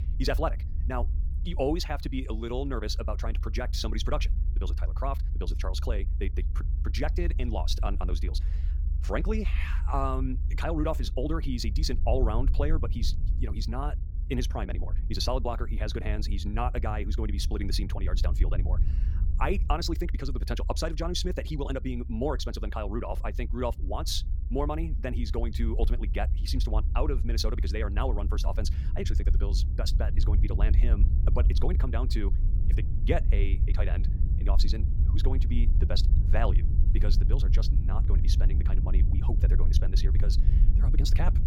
he's athletic. Now, you always have to be a little nervous about trying to project somebody's production. The Bills with Tyler Croft, the Bills with Charles Clay, they they pro- projected and lost on on those deals. Frankly. Um, Kyle Rudolph is older, he's a decent all around player, but he's you know, he's not in his prime anymore. He's a solid blocker, he has good hands. He's not a guy who's going to be splitting the seam 20 yards downfield anymore. I honestly think because of the potential upside of John Smith, that he will end up being more expensive than Kyle Rudolph. I think Rudolph wants more money than he's going to ultimately get. He seems to want out of Minnesota because they are now a run first offense. I actually think that the Bills' best bet is going to be to land him, but it's going to come down to if they get a a tight end in the offseason who's going to be the best value because the Bills are just not going to be spending the kind of money we hope that they're going to spend this year because they're up against the cap.